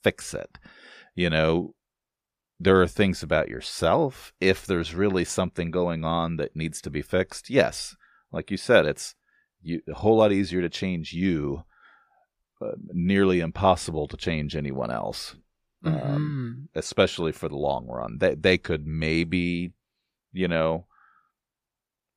fix it, you know there are things about yourself if there's really something going on that needs to be fixed, yes, like you said, it's a whole lot easier to change you but nearly impossible to change anyone else, mm-hmm. um, especially for the long run they they could maybe. You know,